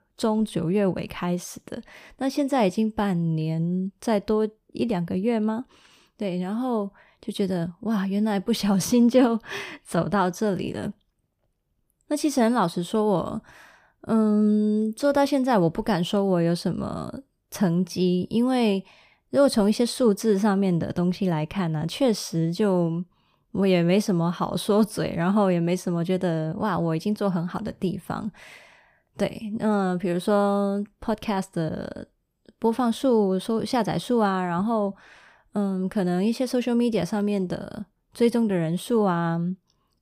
中九月尾开始的，那现在已经半年再多一两个月吗？对，然后就觉得哇，原来不小心就走到这里了。那其实很老实说我，我嗯做到现在，我不敢说我有什么成绩，因为如果从一些数字上面的东西来看呢、啊，确实就我也没什么好说嘴，然后也没什么觉得哇，我已经做很好的地方。对，嗯，比如说 podcast 的播放数、收下载数啊，然后嗯，可能一些 social media 上面的追踪的人数啊